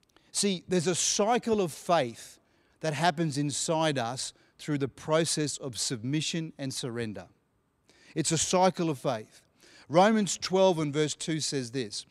See, there's a cycle of faith that happens inside us through the process of submission and surrender. It's a cycle of faith. Romans 12 and verse 2 says this